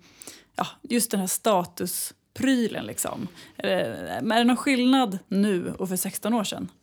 Ja, just den här statusprylen, liksom. Är det, är det någon skillnad nu och för 16 år sedan?